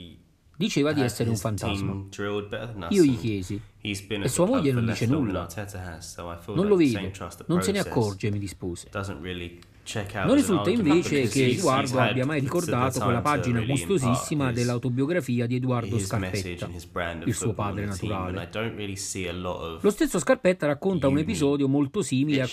Diceva di essere un fantasma. Io gli chiesi, e sua moglie non dice nulla? Non lo vede, non se ne accorge, mi rispose. Non risulta invece che Edoardo abbia mai ricordato quella pagina gustosissima dell'autobiografia di Edoardo Scarpetta, il suo padre naturale. Lo stesso Scarpetta racconta un episodio molto simile a